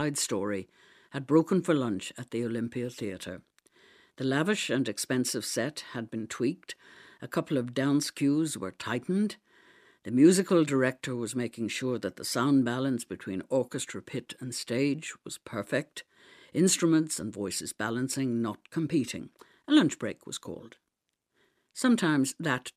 Story. Had broken for lunch at the Olympia Theatre. The lavish and expensive set had been tweaked. A couple of dance cues were tightened. The musical director was making sure that the sound balance between orchestra pit and stage was perfect. Instruments and voices balancing, not competing. A lunch break was called. Sometimes that